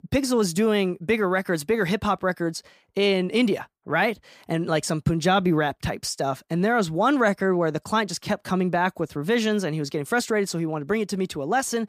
pixel was doing bigger records bigger hip hop records in india right and like some punjabi rap type stuff and there was one record where the client just kept coming back with revisions and he was getting frustrated so he wanted to bring it to me to a lesson